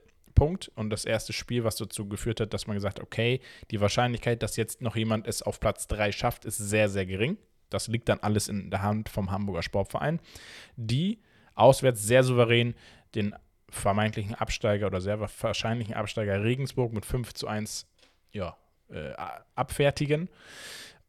Punkt und das erste Spiel, was dazu geführt hat, dass man gesagt hat okay, die Wahrscheinlichkeit, dass jetzt noch jemand es auf Platz 3 schafft, ist sehr, sehr gering. Das liegt dann alles in der Hand vom Hamburger Sportverein, die auswärts sehr souverän den vermeintlichen Absteiger oder sehr wahrscheinlichen Absteiger Regensburg mit 5 zu 1 ja, äh, abfertigen.